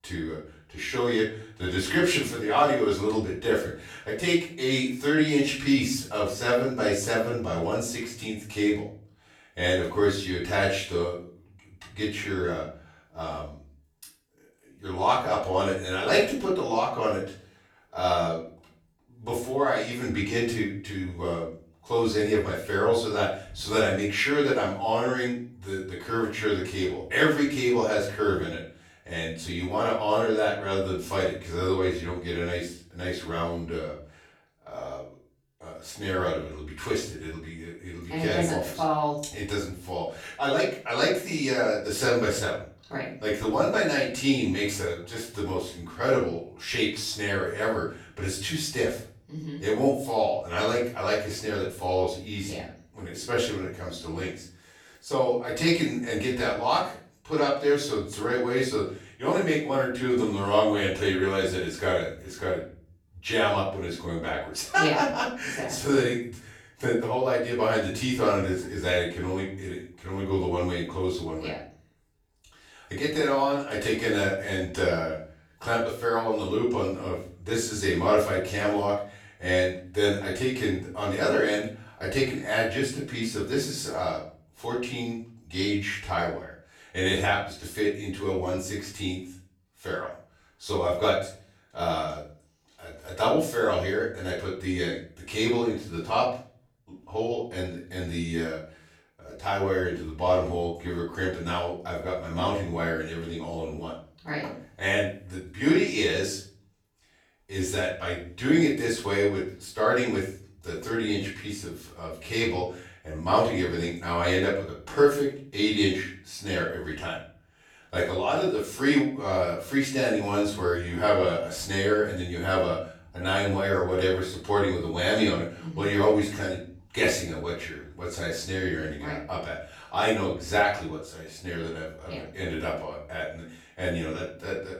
to uh, to show you the description for the audio is a little bit different. I take a thirty inch piece of seven by seven by one sixteenth cable and of course you attach the get your uh um your lock up on it, and I like to put the lock on it uh before I even begin to to uh, close any of my ferrules, or that, so that I make sure that I'm honoring the the curvature of the cable. Every cable has curve in it, and so you want to honor that rather than fight it, because otherwise you don't get a nice a nice round uh, uh, uh, snare out of it. It'll be twisted. It'll be it'll be. And it doesn't fall. It doesn't fall. I like I like the uh, the seven by seven. Right, like the one by nineteen makes a just the most incredible shaped snare ever, but it's too stiff. Mm-hmm. It won't fall, and I like I like a snare that falls easy. Yeah. when it, especially when it comes to links. So I take and, and get that lock put up there so it's the right way. So you only make one or two of them the wrong way until you realize that it's gotta it's gotta jam up when it's going backwards. Yeah, exactly. So that it, the, the whole idea behind the teeth on it is is that it can only it, it can only go the one way and close the one way. Yeah. I get that on, I take in a, and, uh, clamp the ferrule on the loop on, of, this is a modified cam lock. And then I take in, on the other end, I take and add just a piece of, this is a 14 gauge tie wire, and it happens to fit into a one 16th ferrule. So I've got, uh, a, a double ferrule here and I put the, uh, the cable into the top hole and, and the, uh. Tie wire into the bottom hole, give it a crimp, and now I've got my mounting wire and everything all in one. Right. And the beauty is, is that by doing it this way, with starting with the 30 inch piece of, of cable and mounting everything, now I end up with a perfect eight inch snare every time. Like a lot of the free, uh, freestanding ones where you have a, a snare and then you have a, a nine wire or whatever supporting with a whammy on it, mm-hmm. well, you're always kind of guessing at what your what size snare you're ending right. up at i know exactly what size snare that i've, I've yeah. ended up at and, and you know that, that that